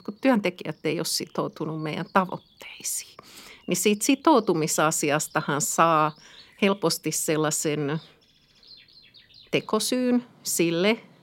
kun työntekijät ei ole sitoutunut meidän tavoitteisiin, niin siitä sitoutumisasiastahan saa helposti sellaisen tekosyyn sille,